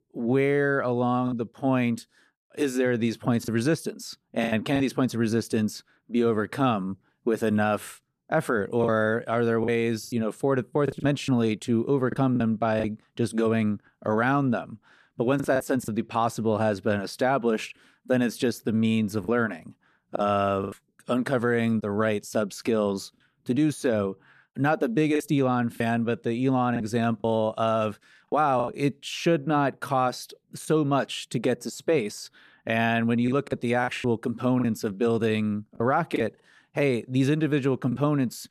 where along the point is there these points of resistance and can these points of resistance be overcome with enough Effort, or are there ways you know, fourth four dimensionally to overcome them by just going around them? But once that sense of the possible has been established, then it's just the means of learning, of uncovering the right sub skills to do so. Not the biggest Elon fan, but the Elon example of wow, it should not cost so much to get to space. And when you look at the actual components of building a rocket. Hey, these individual components